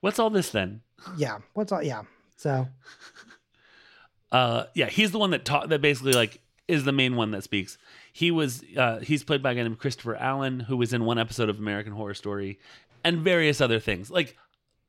What's all this then? Yeah. What's all yeah. So, uh, yeah, he's the one that ta- that basically, like, is the main one that speaks. He was uh, he's played by a guy named Christopher Allen, who was in one episode of American Horror Story, and various other things. Like,